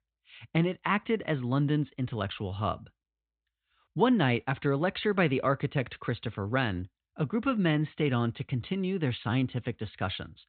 and it acted as London's intellectual hub. One night, after a lecture by the architect Christopher Wren, a group of men stayed on to continue their scientific discussions.